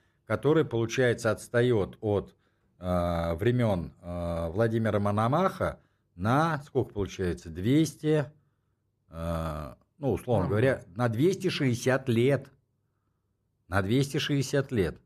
которая, получается, отстает от э, времен э, Владимира Мономаха на сколько получается 200, э, ну, условно а. говоря, на 260 лет. На 260 лет.